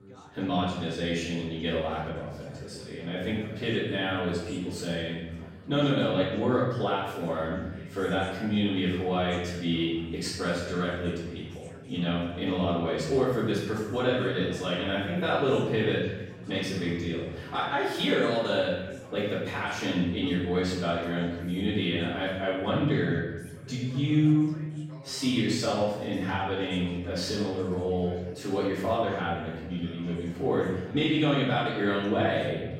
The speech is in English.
homogenization and you get a lack of authenticity. And I think the pivot now is people saying, no, no, no, like we're a platform for that community of Hawaii to be expressed directly to people. You know, in a lot of ways, or for this, perf- whatever it is. Like, and I think that little pivot makes a big deal. I, I hear all the, like, the passion in your voice about your own community. And I, I wonder do you see yourself inhabiting a similar role to what your father had in the community moving forward? Maybe going about it your own way,